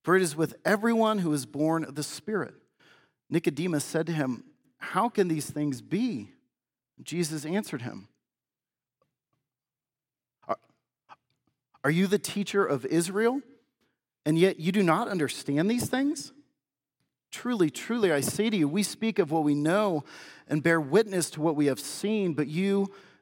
for it is with everyone who is born of the Spirit. Nicodemus said to him, How can these things be? Jesus answered him, Are you the teacher of Israel, and yet you do not understand these things? Truly, truly, I say to you, we speak of what we know and bear witness to what we have seen, but you